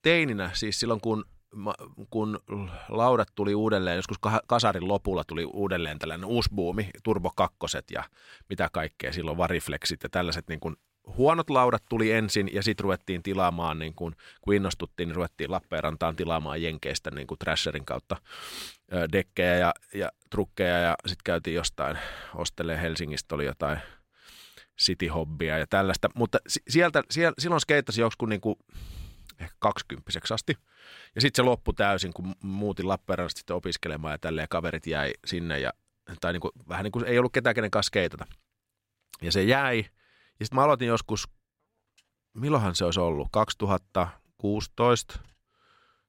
teininä, siis silloin kun, kun, laudat tuli uudelleen, joskus kasarin lopulla tuli uudelleen tällainen uusi turbokakkoset ja mitä kaikkea, silloin varifleksit ja tällaiset niin kuin huonot laudat tuli ensin ja sitten ruvettiin tilaamaan, niin kun, kun innostuttiin, niin ruvettiin Lappeenrantaan tilaamaan jenkeistä niin kuin Trasherin kautta dekkejä ja, ja trukkeja ja sitten käytiin jostain ostelee Helsingistä, oli jotain city hobbia ja tällaista, mutta sieltä, sieltä silloin skeittasi joskus niin kuin ehkä asti ja sitten se loppui täysin, kun muutin Lappeenrantaan sitten opiskelemaan ja tälle ja kaverit jäi sinne ja tai niin kuin, vähän niin kuin ei ollut ketään kenen kanssa skeitata. ja se jäi sitten mä aloitin joskus, milloinhan se olisi ollut, 2016,